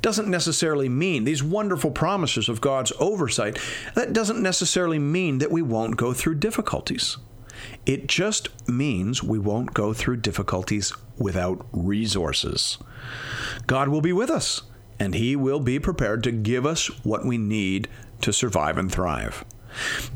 doesn't necessarily mean these wonderful promises of God's oversight. That doesn't necessarily mean that we won't go through difficulties. It just means we won't go through difficulties without resources. God will be with us, and He will be prepared to give us what we need to survive and thrive.